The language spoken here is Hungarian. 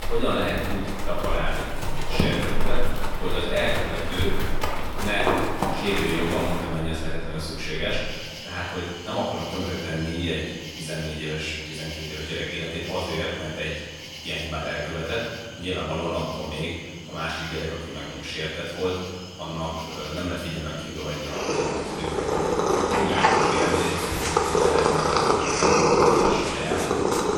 hogyan lehet úgy raparálni a sértettet, hogy az elkövető ne sérüljön jobban, mint amennyi az feltétlenül szükséges. Tehát, hogy nem akarom tönkretenni egy 14 éves, 12 éves gyerek életét azért, mert egy ilyen hibát elkövetett, nyilvánvalóan attól még a másik gyerek, aki meg mondjuk sértett volt, annak nem lehet figyelmen kívül hagyni az ő jogának a sérelmét, és az, hogy ez neki milyen lelki megrázkoztatással járt.